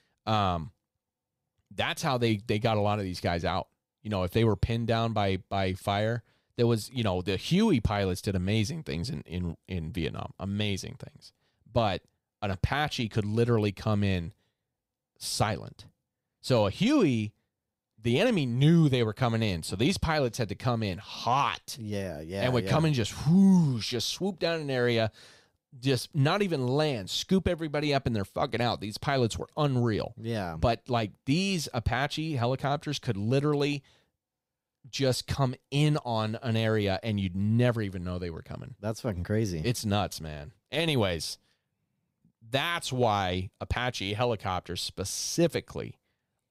um, that's how they, they got a lot of these guys out. You know, if they were pinned down by by fire, there was, you know, the Huey pilots did amazing things in in, in Vietnam, amazing things. But an Apache could literally come in silent. So a Huey. The enemy knew they were coming in. So these pilots had to come in hot. Yeah, yeah. And would yeah. come and just whoo, just swoop down an area, just not even land, scoop everybody up and they're fucking out. These pilots were unreal. Yeah. But like these Apache helicopters could literally just come in on an area and you'd never even know they were coming. That's fucking crazy. It's nuts, man. Anyways, that's why Apache helicopters specifically.